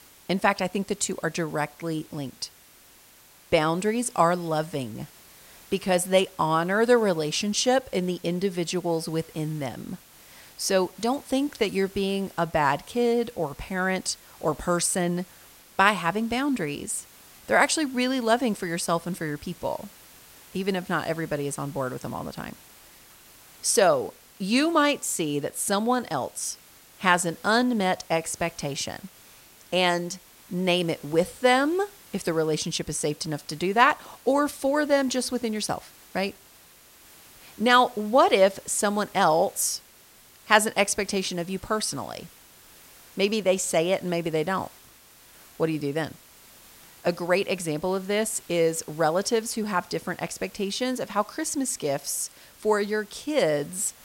In fact, I think the two are directly linked. Boundaries are loving because they honor the relationship and the individuals within them. So don't think that you're being a bad kid or parent or person. By having boundaries, they're actually really loving for yourself and for your people, even if not everybody is on board with them all the time. So you might see that someone else has an unmet expectation and name it with them if the relationship is safe enough to do that, or for them just within yourself, right? Now, what if someone else has an expectation of you personally? Maybe they say it and maybe they don't. What do you do then? A great example of this is relatives who have different expectations of how Christmas gifts for your kids